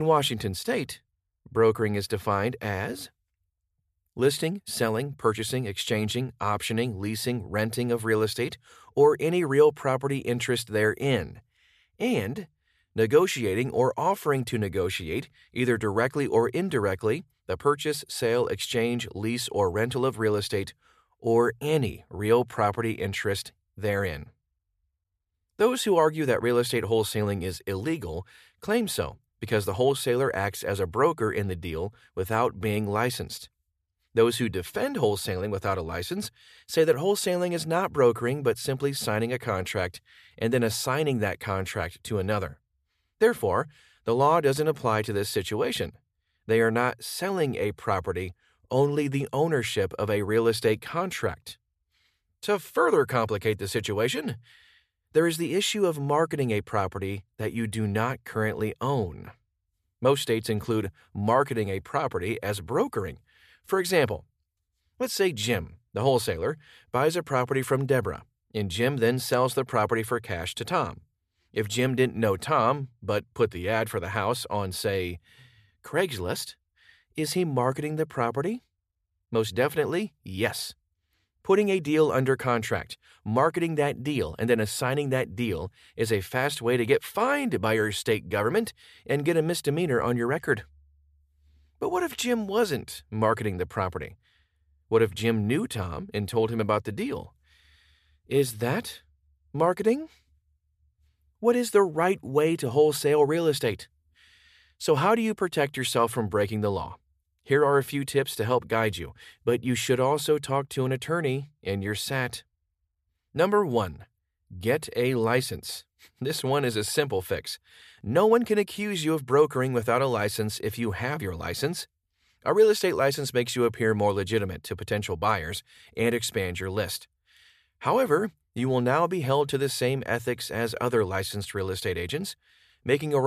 Washington State, brokering is defined as listing, selling, purchasing, exchanging, optioning, leasing, renting of real estate, or any real property interest therein, and negotiating or offering to negotiate, either directly or indirectly, the purchase, sale, exchange, lease, or rental of real estate. Or any real property interest therein. Those who argue that real estate wholesaling is illegal claim so because the wholesaler acts as a broker in the deal without being licensed. Those who defend wholesaling without a license say that wholesaling is not brokering but simply signing a contract and then assigning that contract to another. Therefore, the law doesn't apply to this situation. They are not selling a property. Only the ownership of a real estate contract. To further complicate the situation, there is the issue of marketing a property that you do not currently own. Most states include marketing a property as brokering. For example, let's say Jim, the wholesaler, buys a property from Deborah, and Jim then sells the property for cash to Tom. If Jim didn't know Tom, but put the ad for the house on, say, Craigslist, is he marketing the property? Most definitely, yes. Putting a deal under contract, marketing that deal, and then assigning that deal is a fast way to get fined by your state government and get a misdemeanor on your record. But what if Jim wasn't marketing the property? What if Jim knew Tom and told him about the deal? Is that marketing? What is the right way to wholesale real estate? So, how do you protect yourself from breaking the law? Here are a few tips to help guide you, but you should also talk to an attorney in your SAT. Number one, get a license. This one is a simple fix. No one can accuse you of brokering without a license if you have your license. A real estate license makes you appear more legitimate to potential buyers and expand your list. However, you will now be held to the same ethics as other licensed real estate agents. Making a